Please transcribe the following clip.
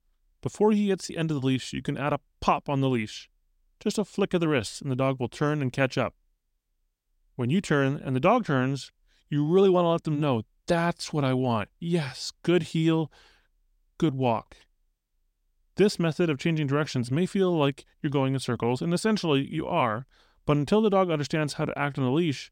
before he gets the end of the leash, you can add a pop on the leash. Just a flick of the wrist and the dog will turn and catch up. When you turn and the dog turns, you really want to let them know that's what I want. Yes, good heel, good walk. This method of changing directions may feel like you're going in circles, and essentially you are, but until the dog understands how to act on the leash,